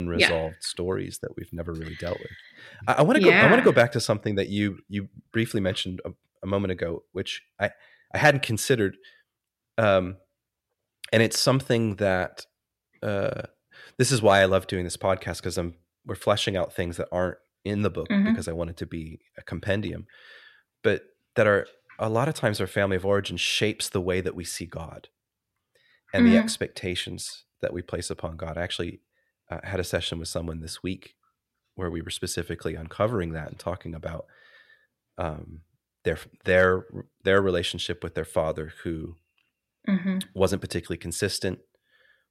yeah. stories that we've never really dealt with i, I want to yeah. go i want to go back to something that you you briefly mentioned a, a moment ago which i i hadn't considered um and it's something that, uh, this is why I love doing this podcast, because we're fleshing out things that aren't in the book mm-hmm. because I want it to be a compendium. But that are, a lot of times, our family of origin shapes the way that we see God and mm-hmm. the expectations that we place upon God. I actually uh, had a session with someone this week where we were specifically uncovering that and talking about um, their their their relationship with their father who. Mm-hmm. Wasn't particularly consistent,